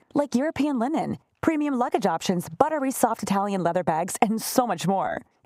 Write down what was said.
like European linen, premium luggage options, buttery soft Italian leather bags, and so much more.